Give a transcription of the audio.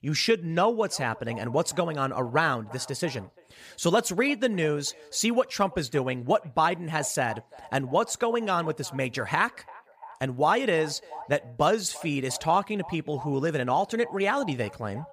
you should know what's happening and what's going on around this decision. So let's read the news, see what Trump is doing, what Biden has said, and what's going on with this major hack, and why it is that BuzzFeed is talking to people who live in an alternate reality, they claim,